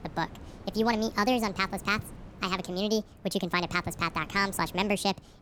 the book. If you want to meet others on pathless paths, I have a community which you can find at pathlesspath.com/membership.